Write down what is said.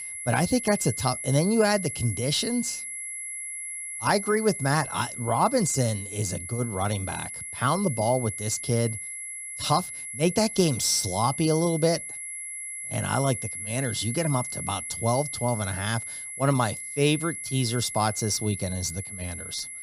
but i think that's a tough and then you add the conditions i agree with matt I, robinson is a good running back pound the ball with this kid tough make that game sloppy a little bit and I like the commanders. You get them up to about 12, 12 and a half. One of my favorite teaser spots this weekend is the commanders.